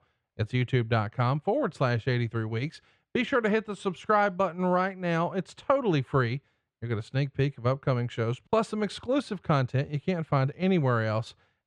It's youtube.com forward slash 83 Weeks. Be sure to hit the subscribe button right now. It's totally free. You're going to sneak peek of upcoming shows, plus some exclusive content you can't find anywhere else.